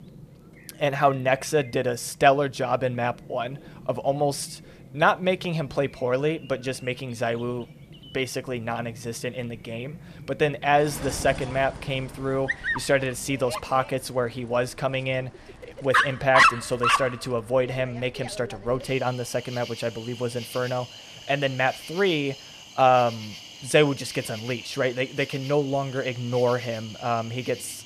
and how Nexa did a stellar job in map one of almost not making him play poorly, but just making Zaiwoo basically non-existent in the game but then as the second map came through you started to see those pockets where he was coming in with impact and so they started to avoid him make him start to rotate on the second map which I believe was inferno and then map three um Zewu just gets unleashed right they, they can no longer ignore him um, he gets